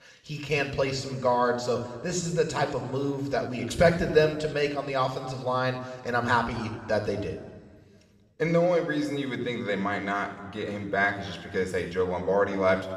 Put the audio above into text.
he can play some guard. So this is the type of move that we expected them to make on the offensive line and I'm happy that they did. And the only reason you would think that they might not get him back is just because hey, Joe Lombardi left,